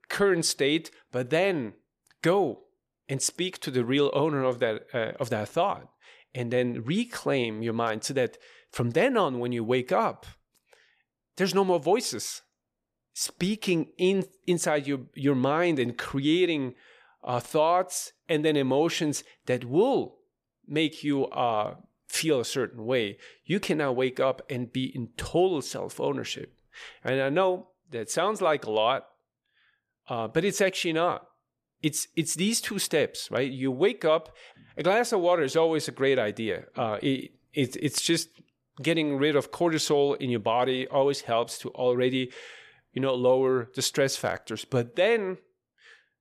current state but then go and speak to the real owner of that uh, of that thought and then reclaim your mind so that from then on when you wake up there's no more voices speaking in, inside your, your mind and creating uh, thoughts and then emotions that will make you uh, feel a certain way. You can now wake up and be in total self ownership. And I know that sounds like a lot, uh, but it's actually not. It's it's these two steps, right? You wake up. A glass of water is always a great idea. Uh, it, it it's just. Getting rid of cortisol in your body always helps to already, you know, lower the stress factors. But then